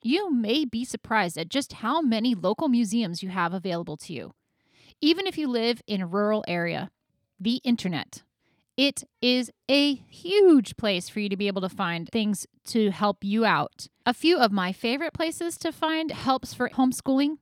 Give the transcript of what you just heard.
you may be surprised at just how many local museums you have available to you. Even if you live in a rural area, the internet, it is a huge place for you to be able to find things to help you out. A few of my favorite places to find helps for homeschooling